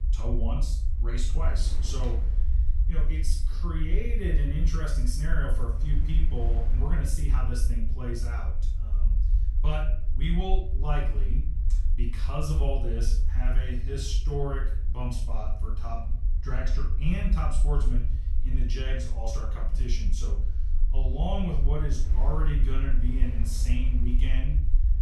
tow once, race twice. So, you know, it's created an interesting scenario for a few people, and we're going to see how this thing plays out. Um, but we will likely, because of all this, have a historic bump spot for top dragster and top sportsman in the JEGS All Star competition. So, along with what is already going to be an insane weekend,